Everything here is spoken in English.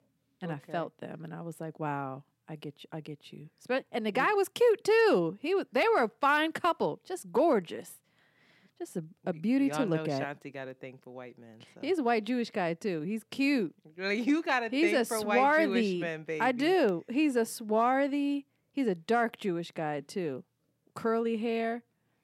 and okay. I felt them. And I was like, "Wow, I get you, I get you." And the guy was cute too. He was, They were a fine couple, just gorgeous, just a, a beauty we to look know at. Shanti got a thing for white men. So. He's a white Jewish guy too. He's cute. You got a thing for swarthy. white Jewish men, baby I do. He's a swarthy. He's a dark Jewish guy too. Curly hair.